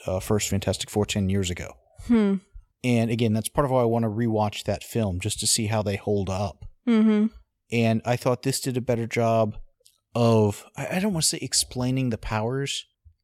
uh, first Fantastic Four ten years ago. Hmm. And again, that's part of why I want to rewatch that film just to see how they hold up. Hmm. And I thought this did a better job of i don't want to say explaining the powers